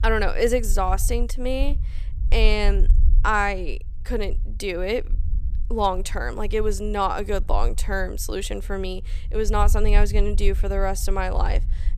I don't know. It's exhausting to me, and I couldn't do it. Long term, like it was not a good long term solution for me. It was not something I was going to do for the rest of my life.